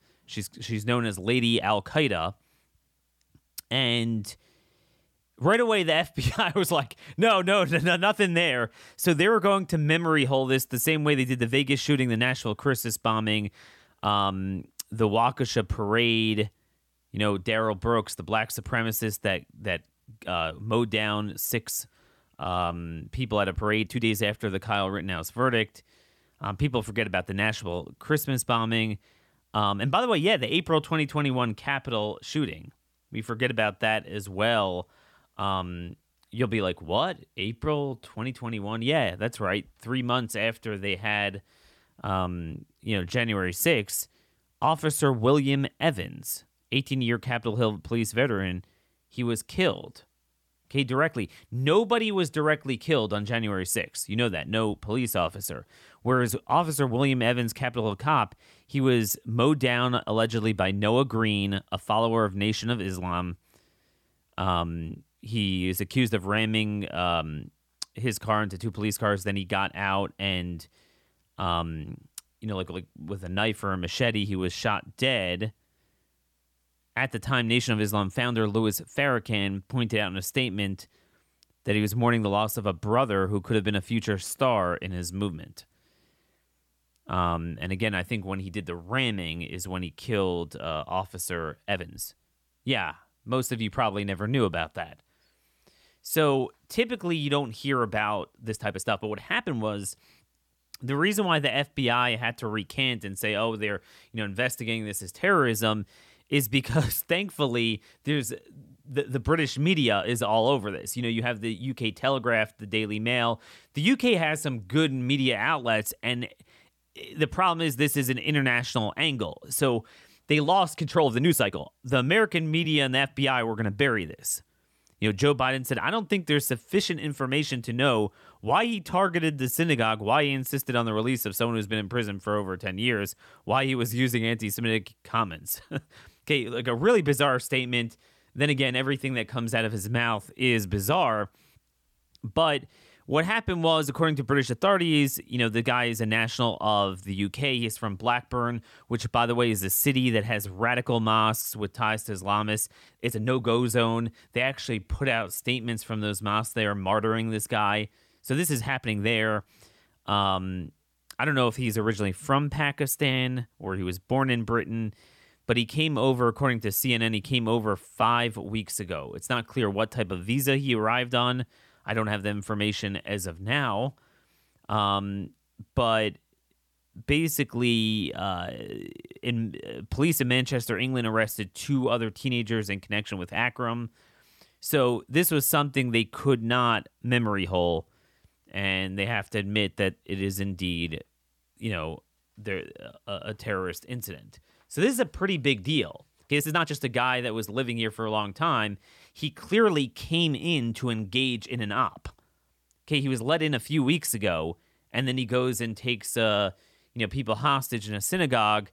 she's she's known as Lady Al Qaeda, and right away the FBI was like, no, "No, no, nothing there." So they were going to memory hole this the same way they did the Vegas shooting, the Nashville Christmas bombing, um, the Waukesha parade. You know, Daryl Brooks, the black supremacist that that uh, mowed down six. Um, people at a parade two days after the Kyle Rittenhouse verdict. Um, people forget about the Nashville Christmas bombing. Um, and by the way, yeah, the April twenty twenty one Capitol shooting. We forget about that as well. Um, you'll be like, What? April twenty twenty one? Yeah, that's right. Three months after they had um, you know, January sixth, Officer William Evans, eighteen year Capitol Hill Police veteran, he was killed. Okay, directly. Nobody was directly killed on January 6th. You know that. No police officer. Whereas Officer William Evans, Capitol of Cop, he was mowed down allegedly by Noah Green, a follower of Nation of Islam. Um, he is accused of ramming um, his car into two police cars. Then he got out and, um, you know, like, like with a knife or a machete, he was shot dead. At the time, Nation of Islam founder Louis Farrakhan pointed out in a statement that he was mourning the loss of a brother who could have been a future star in his movement. Um, and again, I think when he did the ramming is when he killed uh, Officer Evans. Yeah, most of you probably never knew about that. So typically, you don't hear about this type of stuff. But what happened was the reason why the FBI had to recant and say, "Oh, they're you know investigating this as terrorism." Is because thankfully there's the the British media is all over this. You know, you have the UK Telegraph, the Daily Mail. The UK has some good media outlets, and the problem is this is an international angle. So they lost control of the news cycle. The American media and the FBI were gonna bury this. You know, Joe Biden said, I don't think there's sufficient information to know why he targeted the synagogue, why he insisted on the release of someone who's been in prison for over ten years, why he was using anti-Semitic comments. Okay, like a really bizarre statement. Then again, everything that comes out of his mouth is bizarre. But what happened was, according to British authorities, you know, the guy is a national of the UK. He's from Blackburn, which, by the way, is a city that has radical mosques with ties to Islamists. It's a no-go zone. They actually put out statements from those mosques. They are martyring this guy. So this is happening there. Um, I don't know if he's originally from Pakistan or he was born in Britain. But he came over. According to CNN, he came over five weeks ago. It's not clear what type of visa he arrived on. I don't have the information as of now. Um, but basically, uh, in uh, police in Manchester, England, arrested two other teenagers in connection with Akram. So this was something they could not memory hole, and they have to admit that it is indeed, you know, uh, a terrorist incident. So this is a pretty big deal. Okay, this is not just a guy that was living here for a long time. He clearly came in to engage in an op. Okay, he was let in a few weeks ago, and then he goes and takes a uh, you know people hostage in a synagogue.